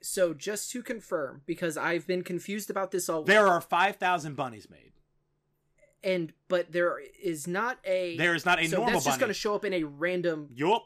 so just to confirm, because I've been confused about this all There while, are five thousand bunnies made. And but there is not a there is not a so normal that's bunny. It's just gonna show up in a random